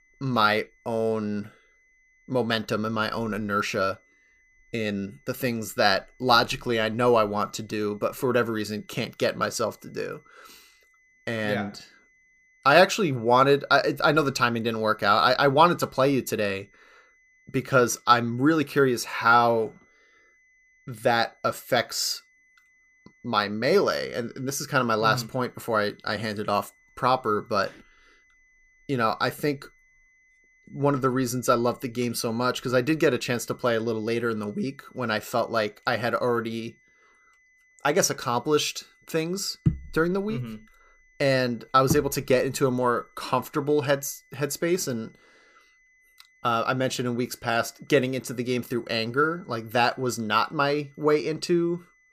my own momentum and my own inertia in the things that logically I know I want to do, but for whatever reason can't get myself to do. And yeah. I actually wanted, I, I know the timing didn't work out. I, I wanted to play you today because I'm really curious how that affects. My melee, and this is kind of my last mm-hmm. point before I, I hand it off proper. But you know, I think one of the reasons I love the game so much because I did get a chance to play a little later in the week when I felt like I had already, I guess, accomplished things during the week, mm-hmm. and I was able to get into a more comfortable head headspace. And uh, I mentioned in weeks past getting into the game through anger, like that was not my way into